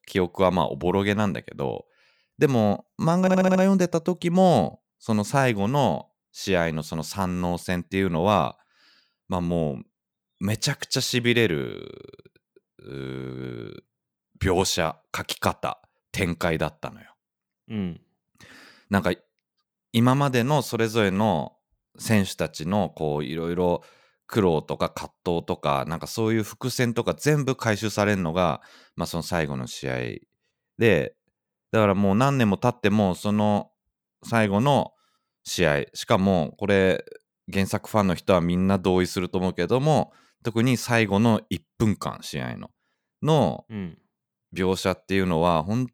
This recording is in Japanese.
記憶は、まあ、おぼろげなんだけど、でも、漫画読んでた時も、その最後の試合のその三納戦っていうのは、まあ、もう、めちゃくちゃ痺れる、描写、描き方。展開だったのよ、うん、なんか今までのそれぞれの選手たちのこういろいろ苦労とか葛藤とかなんかそういう伏線とか全部回収されるのが、まあ、その最後の試合でだからもう何年も経ってもその最後の試合しかもこれ原作ファンの人はみんな同意すると思うけども特に最後の1分間試合の。のうん描写っていうのは本